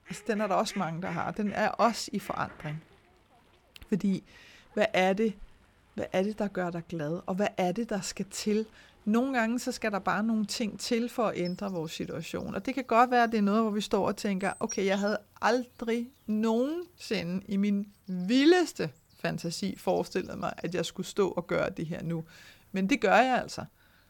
Altså, den er der også mange, der har. Den er også i forandring. Fordi, hvad er det, hvad er det der gør dig glad? Og hvad er det, der skal til? Nogle gange, så skal der bare nogle ting til for at ændre vores situation. Og det kan godt være, at det er noget, hvor vi står og tænker, okay, jeg havde aldrig nogensinde i min vildeste fantasi forestillet mig, at jeg skulle stå og gøre det her nu men det gør jeg altså.